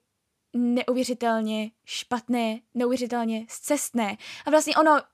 neuvěřitelně špatné, neuvěřitelně scestné. A vlastně ono,